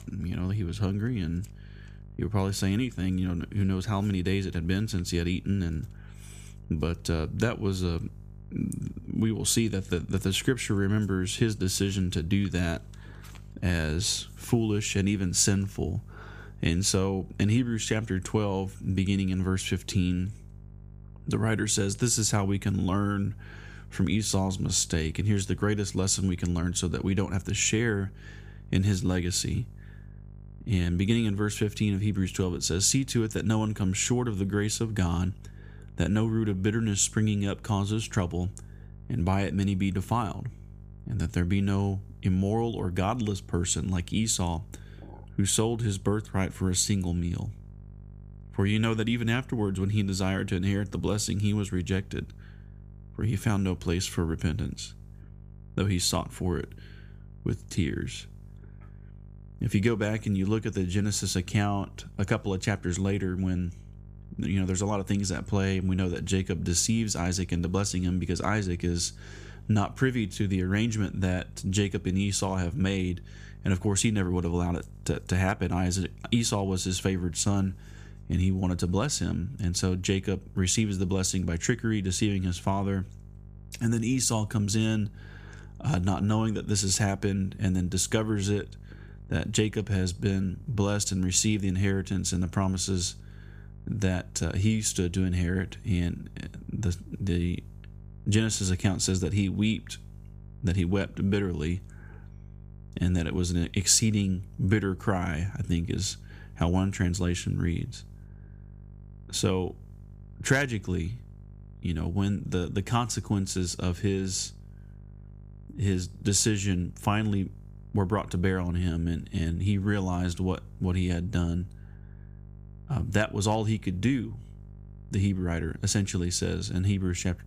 you know he was hungry and he would probably say anything. You know, who knows how many days it had been since he had eaten. And but uh, that was a. We will see that the that the scripture remembers his decision to do that as foolish and even sinful. And so, in Hebrews chapter twelve, beginning in verse fifteen, the writer says, "This is how we can learn from Esau's mistake. And here's the greatest lesson we can learn, so that we don't have to share in his legacy." And beginning in verse 15 of Hebrews 12, it says, See to it that no one comes short of the grace of God, that no root of bitterness springing up causes trouble, and by it many be defiled, and that there be no immoral or godless person like Esau, who sold his birthright for a single meal. For you know that even afterwards, when he desired to inherit the blessing, he was rejected, for he found no place for repentance, though he sought for it with tears. If you go back and you look at the Genesis account, a couple of chapters later, when you know there's a lot of things at play, and we know that Jacob deceives Isaac into blessing him because Isaac is not privy to the arrangement that Jacob and Esau have made, and of course he never would have allowed it to, to happen. Isaac, Esau was his favorite son, and he wanted to bless him, and so Jacob receives the blessing by trickery, deceiving his father, and then Esau comes in, uh, not knowing that this has happened, and then discovers it. That Jacob has been blessed and received the inheritance and the promises that uh, he stood to inherit. And the the Genesis account says that he wept, that he wept bitterly, and that it was an exceeding bitter cry, I think is how one translation reads. So tragically, you know, when the, the consequences of his, his decision finally were brought to bear on him, and and he realized what what he had done. Um, that was all he could do. The Hebrew writer essentially says in Hebrews chapter